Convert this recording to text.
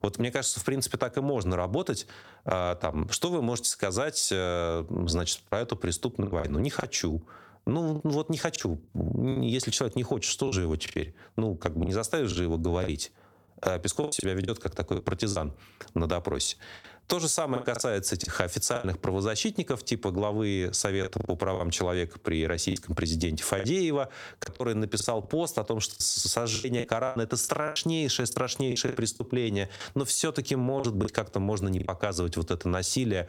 Вот мне кажется, в принципе, так и можно работать. А, там, что вы можете сказать, а, значит, про эту преступную войну? «Не хочу». Ну, вот «не хочу». Если человек не хочет, что же его теперь? Ну, как бы не заставишь же его говорить. А Песков себя ведет, как такой партизан на допросе. То же самое касается этих официальных правозащитников, типа главы совета по правам человека при российском президенте Фадеева, который написал пост о том, что сожжение Корана – это страшнейшее, страшнейшее преступление. Но все-таки может быть как-то можно не показывать вот это насилие,